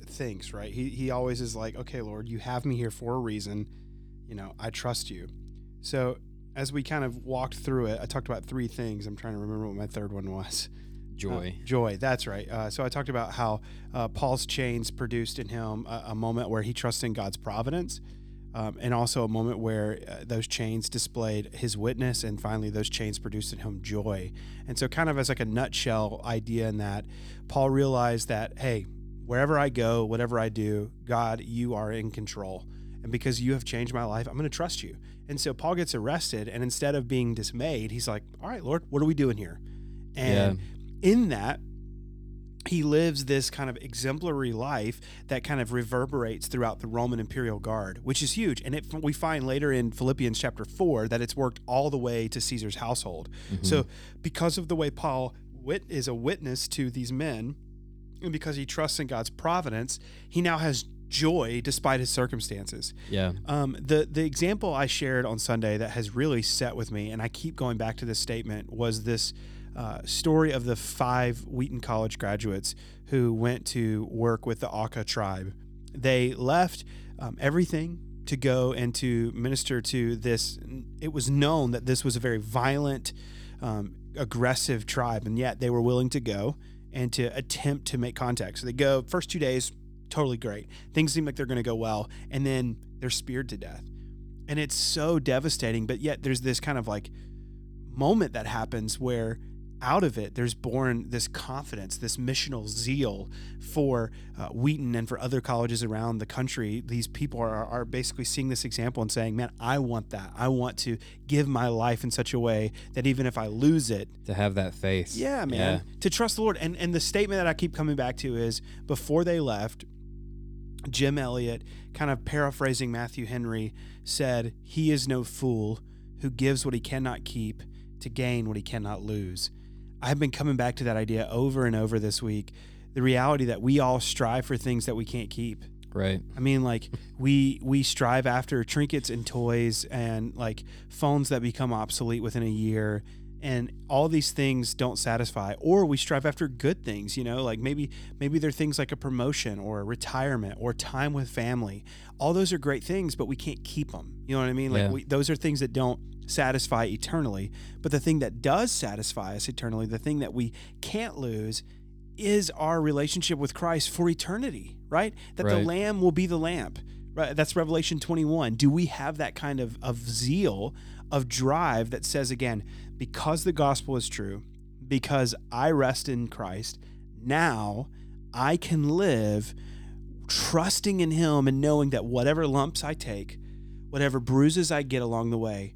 thinks right he, he always is like okay lord you have me here for a reason you know i trust you so as we kind of walked through it i talked about three things i'm trying to remember what my third one was joy uh, joy that's right uh, so i talked about how uh, paul's chains produced in him a, a moment where he trusts in god's providence um, and also a moment where uh, those chains displayed his witness and finally those chains produced in him joy and so kind of as like a nutshell idea in that paul realized that hey wherever i go whatever i do god you are in control and because you have changed my life i'm going to trust you and so paul gets arrested and instead of being dismayed he's like all right lord what are we doing here and yeah. in that he lives this kind of exemplary life that kind of reverberates throughout the Roman imperial guard, which is huge. And it, we find later in Philippians chapter four that it's worked all the way to Caesar's household. Mm-hmm. So, because of the way Paul wit- is a witness to these men, and because he trusts in God's providence, he now has. Joy, despite his circumstances. Yeah. Um. The the example I shared on Sunday that has really set with me, and I keep going back to this statement, was this uh, story of the five Wheaton College graduates who went to work with the Aka tribe. They left um, everything to go and to minister to this. It was known that this was a very violent, um, aggressive tribe, and yet they were willing to go and to attempt to make contact. So they go first two days. Totally great. Things seem like they're going to go well, and then they're speared to death, and it's so devastating. But yet, there's this kind of like moment that happens where, out of it, there's born this confidence, this missional zeal for uh, Wheaton and for other colleges around the country. These people are, are basically seeing this example and saying, "Man, I want that. I want to give my life in such a way that even if I lose it, to have that faith. Yeah, man, yeah. to trust the Lord." And and the statement that I keep coming back to is before they left. Jim Elliot, kind of paraphrasing Matthew Henry, said, "He is no fool who gives what he cannot keep to gain what he cannot lose." I've been coming back to that idea over and over this week, the reality that we all strive for things that we can't keep. Right. I mean, like we we strive after trinkets and toys and like phones that become obsolete within a year. And all these things don't satisfy, or we strive after good things, you know, like maybe maybe they're things like a promotion or a retirement or time with family. All those are great things, but we can't keep them. You know what I mean? Like yeah. we, those are things that don't satisfy eternally. But the thing that does satisfy us eternally, the thing that we can't lose, is our relationship with Christ for eternity, right? That right. the Lamb will be the lamp. Right, that's revelation 21 do we have that kind of, of zeal of drive that says again because the gospel is true because i rest in christ now i can live trusting in him and knowing that whatever lumps i take whatever bruises i get along the way